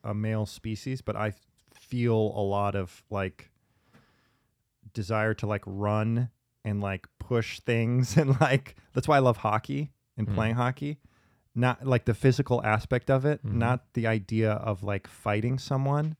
a male species, but I feel a lot of like desire to like run and like push things and like that's why I love hockey and mm-hmm. playing hockey. Not like the physical aspect of it, mm-hmm. not the idea of like fighting someone,